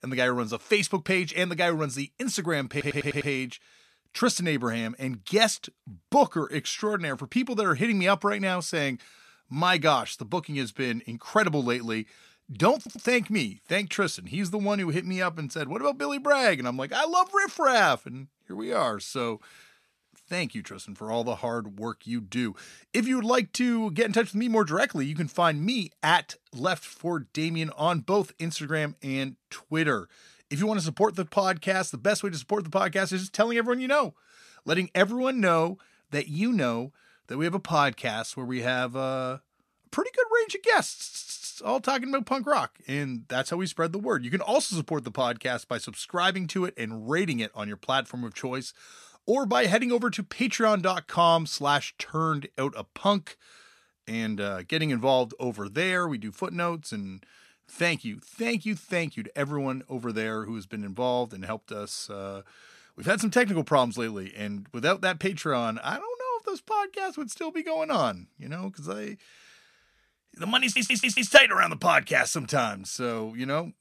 and the guy who runs the Facebook page and the guy who runs the Instagram page, Tristan Abraham, and guest booker extraordinaire. For people that are hitting me up right now saying, My gosh, the booking has been incredible lately. Don't thank me. Thank Tristan. He's the one who hit me up and said, What about Billy Bragg? And I'm like, I love Riffraff. And here we are. So thank you tristan for all the hard work you do if you'd like to get in touch with me more directly you can find me at left for damien on both instagram and twitter if you want to support the podcast the best way to support the podcast is just telling everyone you know letting everyone know that you know that we have a podcast where we have a pretty good range of guests all talking about punk rock and that's how we spread the word you can also support the podcast by subscribing to it and rating it on your platform of choice or by heading over to patreon.com slash turnedoutapunk and uh, getting involved over there. We do footnotes, and thank you, thank you, thank you to everyone over there who has been involved and helped us. Uh, we've had some technical problems lately, and without that Patreon, I don't know if this podcast would still be going on, you know, because I the money's tight around the podcast sometimes so you know